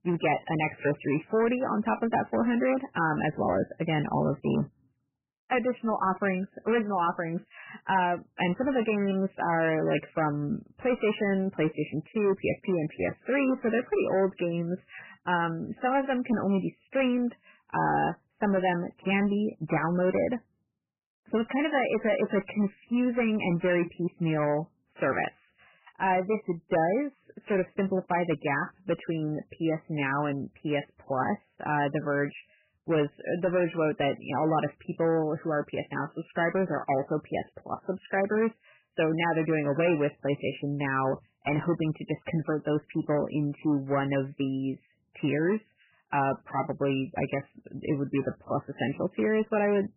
you get an extra 340 on top of that 400 um, as well as again all of the additional offerings original offerings uh, and some of the games are like from playstation playstation 2 psp and ps3 so they're pretty old games um, some of them can only be streamed uh, some of them can be downloaded so it's kind of a it's a it's a confusing and very piecemeal service uh, this does sort of simplify the gap between ps now and ps plus uh, the verge was the verge wrote that you know, a lot of people who are ps now subscribers are also ps plus subscribers so now they're doing away with playstation now and hoping to just convert those people into one of these tiers uh probably i guess it would be the plus essential tier is what